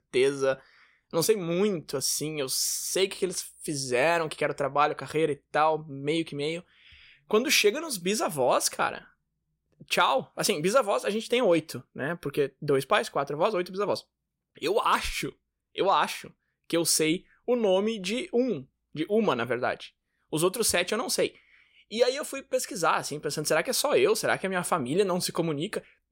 Não sei muito, assim, eu sei o que, que eles fizeram, que quero trabalho, a carreira e tal, meio que meio. Quando chega nos bisavós, cara. Tchau. Assim, bisavós a gente tem oito, né? Porque dois pais, quatro avós, oito bisavós. Eu acho, eu acho que eu sei o nome de um. De uma, na verdade. Os outros sete eu não sei. E aí eu fui pesquisar, assim, pensando: será que é só eu? Será que a minha família não se comunica?